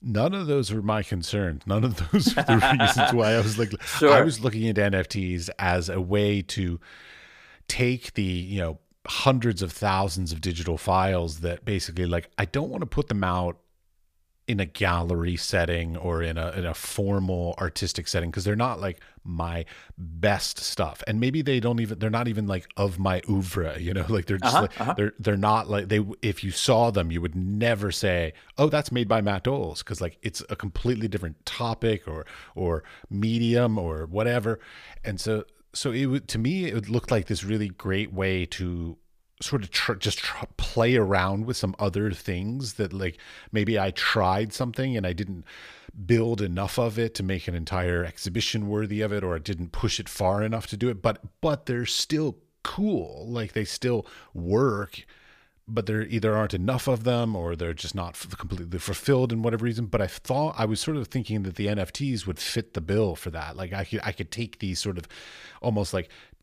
None of those are my concerns. None of those were the reasons why I was like, sure. I was looking at NFTs as a way to take the you know hundreds of thousands of digital files that basically like I don't want to put them out. In a gallery setting or in a, in a formal artistic setting, because they're not like my best stuff. And maybe they don't even they're not even like of my oeuvre, you know? Like they're just uh-huh, like uh-huh. they're they're not like they if you saw them, you would never say, Oh, that's made by Matt Doles. Cause like it's a completely different topic or or medium or whatever. And so so it would to me it would look like this really great way to Sort of tr- just tr- play around with some other things that, like, maybe I tried something and I didn't build enough of it to make an entire exhibition worthy of it, or I didn't push it far enough to do it. But but they're still cool, like they still work, but there either aren't enough of them or they're just not f- completely fulfilled in whatever reason. But I thought I was sort of thinking that the NFTs would fit the bill for that. Like I could I could take these sort of almost like